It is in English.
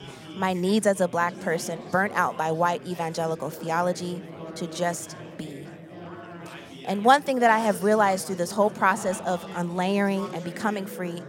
my needs as a black person burnt out by white evangelical theology to just be. And one thing that I have realized through this whole process of unlayering and becoming free